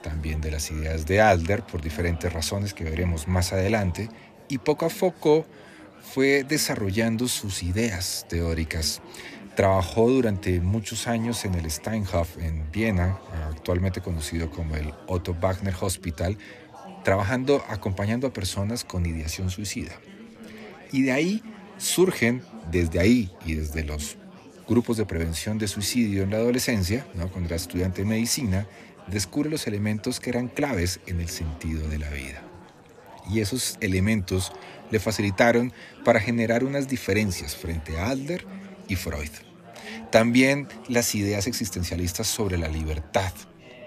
también de las ideas de Alder por diferentes razones que veremos más adelante y poco a poco fue desarrollando sus ideas teóricas. Trabajó durante muchos años en el Steinhof en Viena, actualmente conocido como el Otto Wagner Hospital, trabajando acompañando a personas con ideación suicida. Y de ahí surgen, desde ahí y desde los grupos de prevención de suicidio en la adolescencia, ¿no? cuando era estudiante de medicina, descubre los elementos que eran claves en el sentido de la vida. Y esos elementos le facilitaron para generar unas diferencias frente a Adler y Freud. También las ideas existencialistas sobre la libertad.